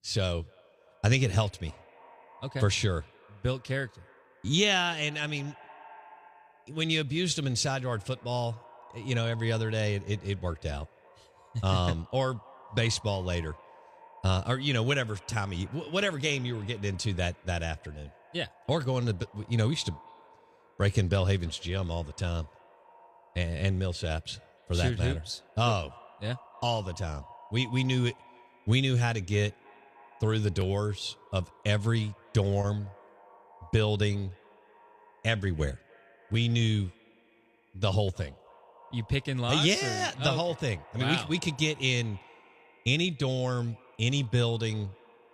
so i think it helped me okay for sure built character yeah and i mean when you abused them in side yard football you know every other day it, it, it worked out um, or Baseball later, uh, or you know whatever time of year, wh- whatever game you were getting into that that afternoon. Yeah, or going to you know we used to break in Bellhaven's gym all the time, and, and Millsaps for that Shoot matter. Hoops. Oh yeah, all the time. We we knew it. We knew how to get through the doors of every dorm building, everywhere. We knew the whole thing. You picking locks? Uh, yeah, oh, the okay. whole thing. I mean, wow. we we could get in. Any dorm, any building,